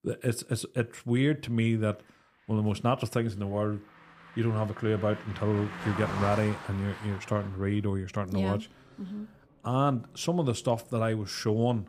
it's it's weird to me that one of the most natural things in the world you don't have a clue about until you're getting ready and you're, you're starting to read or you're starting to yeah. watch mm-hmm. and some of the stuff that i was shown